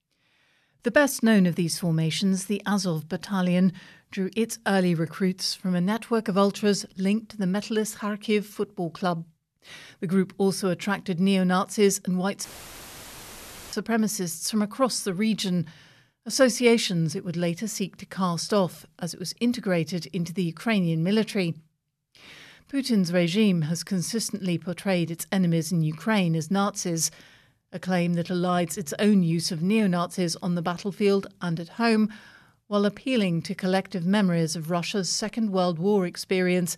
the best known of these formations the azov battalion drew its early recruits from a network of ultras linked to the metalist kharkiv football club the group also attracted neo-nazis and white supremacists from across the region associations it would later seek to cast off as it was integrated into the ukrainian military Putin's regime has consistently portrayed its enemies in Ukraine as Nazis, a claim that elides its own use of neo Nazis on the battlefield and at home, while appealing to collective memories of Russia's Second World War experience